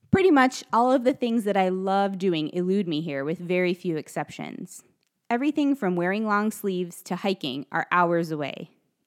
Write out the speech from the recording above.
Pretty much all of the things that I love doing elude me here, with very few exceptions. Everything from wearing long sleeves to hiking are hours away.